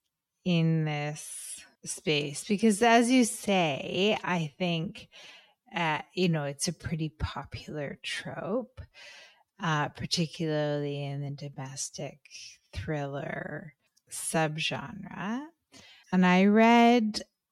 In this space, because as you say, I think, uh, you know, it's a pretty popular trope, uh, particularly in the domestic thriller subgenre. And I read